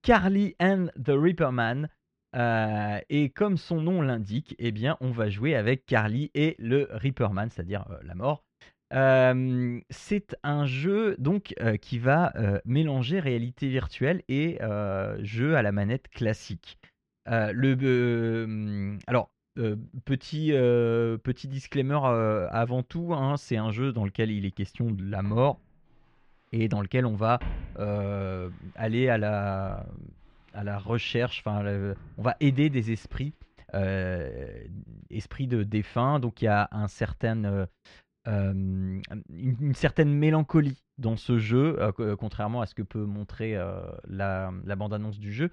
Carly and the Ripperman. Euh, et comme son nom l'indique, eh bien, on va jouer avec Carly et le Man c'est-à-dire euh, la mort. Euh, c'est un jeu donc euh, qui va euh, mélanger réalité virtuelle et euh, jeu à la manette classique. Euh, le euh, alors euh, petit euh, petit disclaimer euh, avant tout hein, c'est un jeu dans lequel il est question de la mort et dans lequel on va euh, aller à la à la recherche. Enfin on va aider des esprits euh, esprits de, de défunt. Donc il y a un certain euh, euh, une, une certaine mélancolie dans ce jeu, euh, contrairement à ce que peut montrer euh, la, la bande-annonce du jeu.